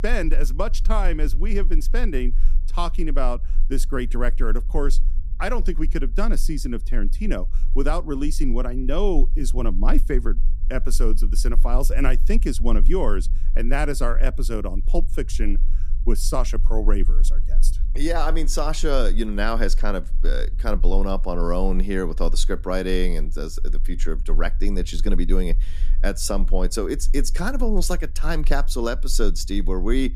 as much time as we have been spending talking about this great director, and of course. I don't think we could have done a season of Tarantino without releasing what I know is one of my favorite episodes of The Cinephiles, and I think is one of yours, and that is our episode on Pulp Fiction. With Sasha Pearl Raver as our guest. Yeah, I mean Sasha, you know, now has kind of, uh, kind of blown up on her own here with all the script writing and uh, the future of directing that she's going to be doing at some point. So it's it's kind of almost like a time capsule episode, Steve, where we